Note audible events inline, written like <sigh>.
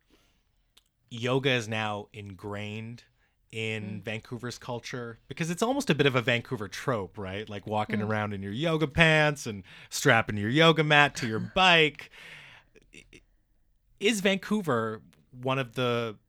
yoga is now ingrained in mm-hmm. Vancouver's culture? Because it's almost a bit of a Vancouver trope, right? Like walking mm-hmm. around in your yoga pants and strapping your yoga mat to your bike. <laughs> is Vancouver one of the